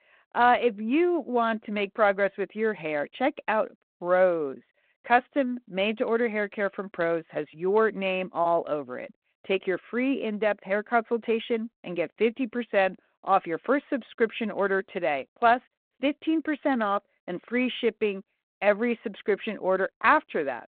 uh, if you want to make progress with your hair check out prose custom made to order hair care from prose has your name all over it Take your free in-depth hair consultation and get 50% off your first subscription order today, plus 15% off and free shipping every subscription order after that.